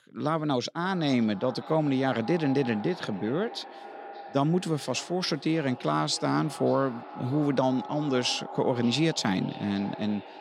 laten we nou eens aannemen dat de komende jaren dit en dit en dit gebeurt. Dan moeten we vast voor sorteren en klaarstaan voor hoe we dan anders georganiseerd zijn. En, en